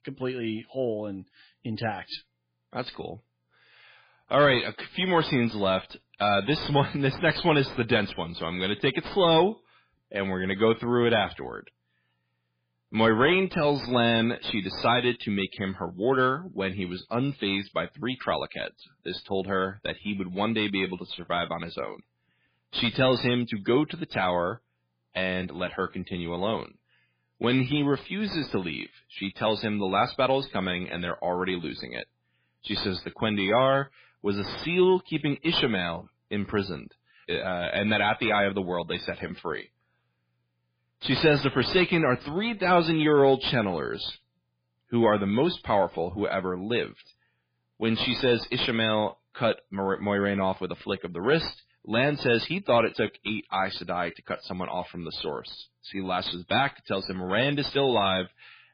completely whole and intact that's cool all right a few more scenes left uh, this one this next one is the dense one so i'm going to take it slow and we're going to go through it afterward Moiraine tells Lan she decided to make him her warder when he was unfazed by three Trolloc heads. This told her that he would one day be able to survive on his own. She tells him to go to the tower and let her continue alone. When he refuses to leave, she tells him the last battle is coming and they're already losing it. She says the Quendiar was a seal keeping Ishmael imprisoned uh, and that at the eye of the world they set him free. She says the Forsaken are 3,000-year-old channelers who are the most powerful who ever lived. When she says Ishmael cut Moir- Moiraine off with a flick of the wrist, Lan says he thought it took eight Aes to cut someone off from the source. She lashes back, tells him Rand is still alive,